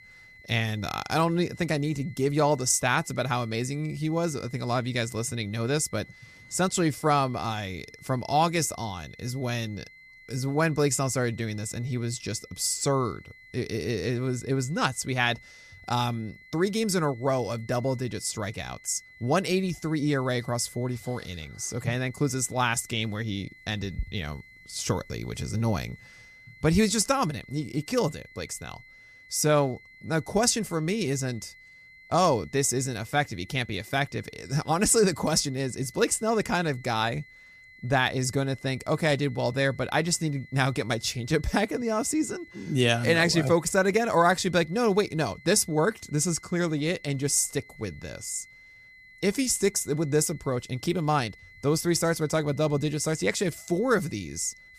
And I don't think I need to give you all the stats about how amazing he was. I think a lot of you guys listening know this, but. Essentially, from I uh, from August on is when is when Blake Snell started doing this, and he was just absurd. It, it, it was it was nuts. We had um, three games in a row of double digit strikeouts, one eighty three ERA across forty four innings. Okay, and that includes his last game where he ended you know shortly, which is annoying. But he was just dominant. He, he killed it, Blake Snell. So the question for me isn't. Oh, this isn't effective. He can't be effective. Honestly, the question is Is Blake Snell the kind of guy that is going to think, okay, I did well there, but I just need to now get my changeup back in the off yeah, and no actually way. focus that again? Or actually be like, no, wait, no, this worked. This is clearly it and just stick with this. If he sticks with this approach, and keep in mind, those three starts, we're talking about double digit starts. He actually had four of these,